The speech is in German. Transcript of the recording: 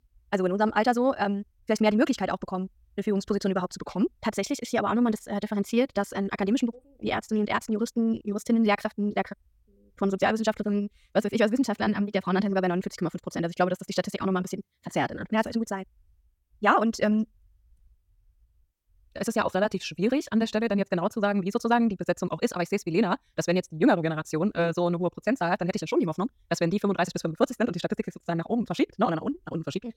also in unserem Alter so, ähm, vielleicht mehr die Möglichkeit auch bekommen. Eine Führungsposition überhaupt zu bekommen. Tatsächlich ist hier aber auch nochmal das äh, differenziert, dass in akademischen Berufen, wie Ärzte und Ärzten, Juristen, Juristinnen, Lehrkräften, Lehrkräfte von Sozialwissenschaftlerinnen, was weiß ich, als Wissenschaftlern, liegt der Frauenanteil sogar bei 49,5 Prozent. Also ich glaube, dass das die Statistik auch nochmal ein bisschen verzerrt. In ja, das soll schon gut sein. Ja, und. Ähm, Da ist es ist ja auch relativ schwierig, an der Stelle dann jetzt genau zu sagen, wie sozusagen die Besetzung auch ist. Aber ich sehe es wie Lena, dass wenn jetzt die jüngere Generation äh, so eine hohe Prozentzahl hat, dann hätte ich ja schon die Hoffnung, dass wenn die 35 bis 45 sind und die Statistik sich sozusagen nach oben verschiebt, ne, oder nach unten, nach unten verschiebt,